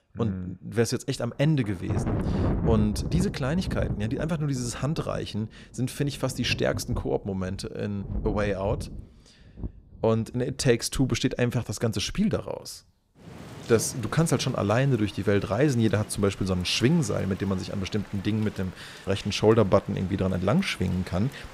Und wäre es jetzt echt am Ende gewesen. Und diese Kleinigkeiten, ja, die einfach nur dieses Handreichen, sind, finde ich, fast die stärksten Koop-Momente in A Way Out. Und in it takes two besteht einfach das ganze Spiel daraus. Das, du kannst halt schon alleine durch die Welt reisen. Jeder hat zum Beispiel so ein Schwingseil, mit dem man sich an bestimmten Dingen mit dem rechten Shoulder-Button irgendwie dran entlang schwingen kann.